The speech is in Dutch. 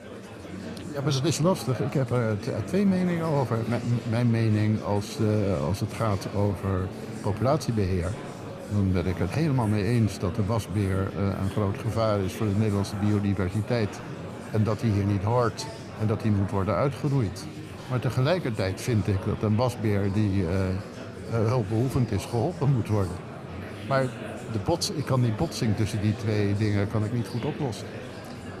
Ja, maar dat is lastig. Ik heb er twee meningen over. M- mijn mening, als, uh, als het gaat over populatiebeheer. dan ben ik het helemaal mee eens dat de wasbeer uh, een groot gevaar is voor de Nederlandse biodiversiteit. En dat die hier niet hoort en dat die moet worden uitgeroeid. Maar tegelijkertijd vind ik dat een wasbeer die uh, hulpbehoevend is geholpen moet worden. Maar de bots, ik kan die botsing tussen die twee dingen kan ik niet goed oplossen.